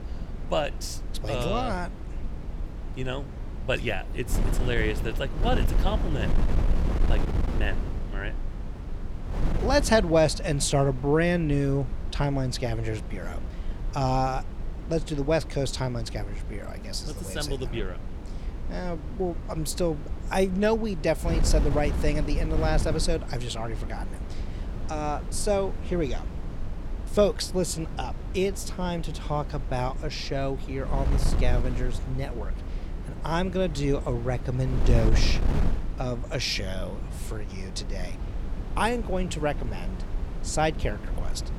But explains uh, a lot. You know. But yeah, it's it's hilarious. That it's like what? It's a compliment. Like men, all right. Let's head west and start a brand new. Timeline Scavengers Bureau. Uh, let's do the West Coast Timeline Scavengers Bureau, I guess is let's the way it is. Assemble the Bureau. Uh, well, I'm still, I know we definitely said the right thing at the end of the last episode. I've just already forgotten it. Uh, so here we go. Folks, listen up. It's time to talk about a show here on the Scavengers Network. And I'm going to do a recommend of a show for you today. I am going to recommend. Side character quest